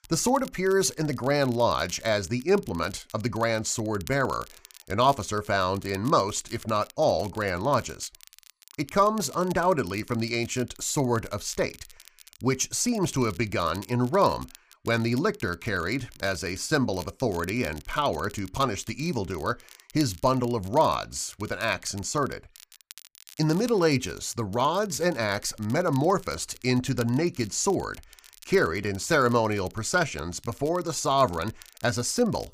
The sword appears in the Grand Lodge as the implement of the Grand Sword Bearer, an officer found in most, if not all, Grand Lodges it comes undoubtedly from the ancient sword of state which seems to have begun in rome when the lictor carried as a symbol of authority and power to punish the evil doer his bundle of rods with an axe inserted in the middle ages the rods and axe metamorphosed into the naked sword carried in ceremonial processions before the sovereign as a symbol